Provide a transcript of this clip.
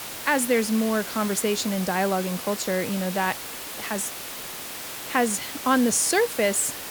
as there's more conversation and dialogue and culture you know that has has on the surface